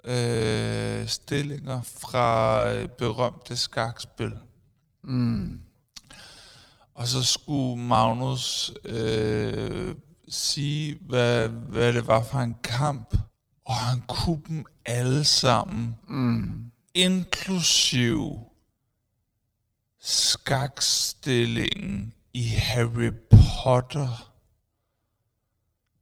øh, stillinger fra berømte skakspil. Mm. Og så skulle Magnus øh, sige, hvad, hvad det var for en kamp. Og han kunne dem alle sammen, mm. inklusiv skakstillingen i Harry Potter-